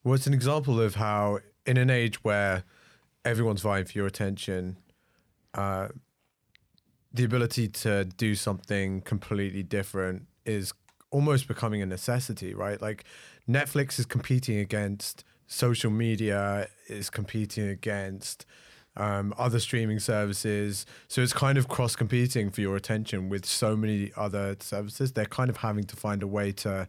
Well, it's an example of how, in an age where everyone's vying for your attention, uh, the ability to do something completely different is almost becoming a necessity, right? Like Netflix is competing against social media is competing against. Um, other streaming services, so it's kind of cross-competing for your attention with so many other services. They're kind of having to find a way to